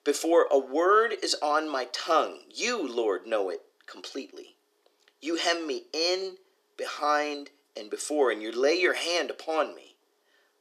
Before a word is on my tongue, you, Lord, know it completely. You hem me in, behind, and before, and you lay your hand upon me.